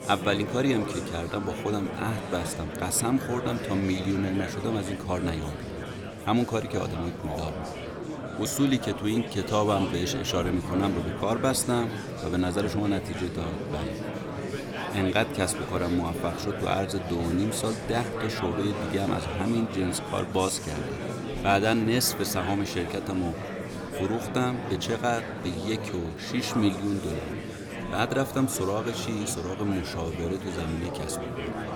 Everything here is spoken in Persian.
اولین کاری هم که کردم با خودم عهد بستم قسم خوردم تا میلیونر نشدم از این کار نیام بیرون همون کاری که آدمای پولدار میکنن اصولی که تو این کتابم بهش اشاره میکنم رو به کار بستم و به نظر شما نتیجه داد بله انقدر کسب و کارم موفق شد تو عرض دو و نیم سال ده تا شعبه دیگه هم از همین جنس کار باز کردم بعدا نصف سهام شرکتم رو فروختم به چقدر به یک و 6 میلیون دلار بعد رفتم سراغ چی سراغ مشاوره تو زمینه کسب و کار